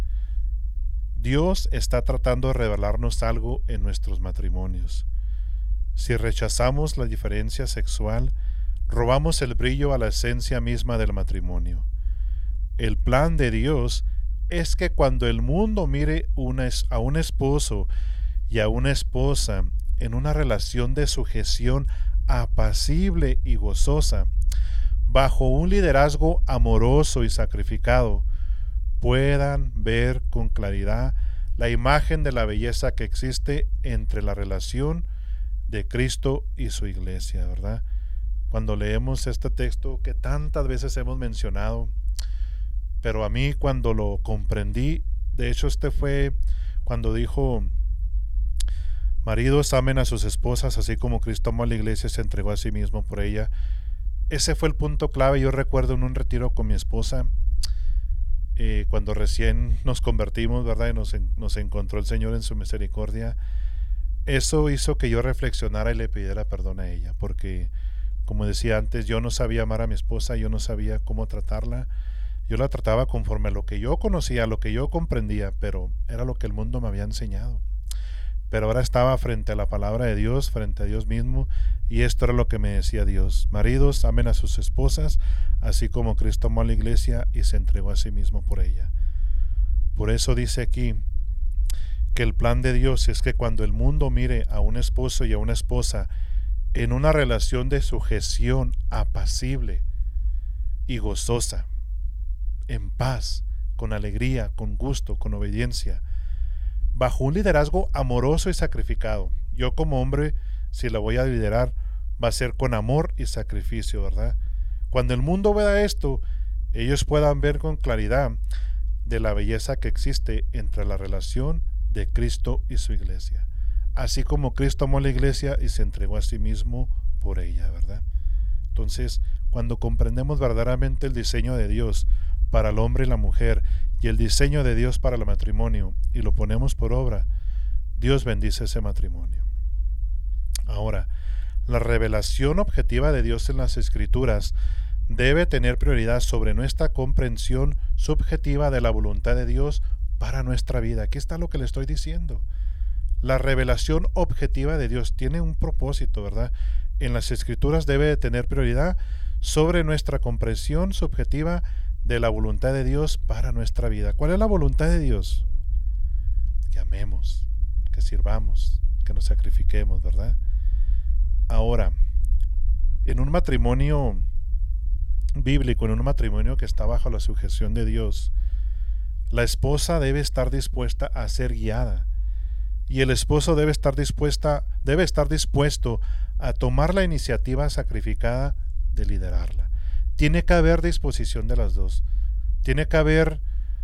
Dios está tratando de revelarnos algo en nuestros matrimonios. Si rechazamos la diferencia sexual, robamos el brillo a la esencia misma del matrimonio. El plan de Dios es que cuando el mundo mire una es- a un esposo y a una esposa, en una relación de sujeción apacible y gozosa, bajo un liderazgo amoroso y sacrificado, puedan ver con claridad la imagen de la belleza que existe entre la relación de Cristo y su iglesia, ¿verdad? Cuando leemos este texto que tantas veces hemos mencionado, pero a mí cuando lo comprendí, de hecho este fue cuando dijo, Maridos amen a sus esposas, así como Cristo amó a la Iglesia, se entregó a sí mismo por ella. Ese fue el punto clave. Yo recuerdo en un retiro con mi esposa, eh, cuando recién nos convertimos, verdad, y nos, nos encontró el Señor en su misericordia. Eso hizo que yo reflexionara y le pidiera perdón a ella, porque como decía antes, yo no sabía amar a mi esposa, yo no sabía cómo tratarla. Yo la trataba conforme a lo que yo conocía, a lo que yo comprendía, pero era lo que el mundo me había enseñado. Pero ahora estaba frente a la palabra de Dios, frente a Dios mismo, y esto era lo que me decía Dios. Maridos, amen a sus esposas, así como Cristo amó a la iglesia y se entregó a sí mismo por ella. Por eso dice aquí que el plan de Dios es que cuando el mundo mire a un esposo y a una esposa en una relación de sujeción apacible y gozosa, en paz, con alegría, con gusto, con obediencia, bajo un liderazgo amoroso y sacrificado. Yo como hombre, si lo voy a liderar, va a ser con amor y sacrificio, ¿verdad? Cuando el mundo vea esto, ellos puedan ver con claridad de la belleza que existe entre la relación de Cristo y su iglesia. Así como Cristo amó la iglesia y se entregó a sí mismo por ella, ¿verdad? Entonces, cuando comprendemos verdaderamente el diseño de Dios para el hombre y la mujer, y el diseño de Dios para el matrimonio, y lo ponemos por obra, Dios bendice ese matrimonio. Ahora, la revelación objetiva de Dios en las Escrituras debe tener prioridad sobre nuestra comprensión subjetiva de la voluntad de Dios para nuestra vida. Aquí está lo que le estoy diciendo. La revelación objetiva de Dios tiene un propósito, ¿verdad? En las Escrituras debe tener prioridad sobre nuestra comprensión subjetiva de la voluntad de Dios para nuestra vida. ¿Cuál es la voluntad de Dios? Que amemos, que sirvamos, que nos sacrifiquemos, ¿verdad? Ahora, en un matrimonio bíblico, en un matrimonio que está bajo la sujeción de Dios, la esposa debe estar dispuesta a ser guiada y el esposo debe estar, dispuesta, debe estar dispuesto a tomar la iniciativa sacrificada de liderarla. Tiene que haber disposición de las dos. Tiene que haber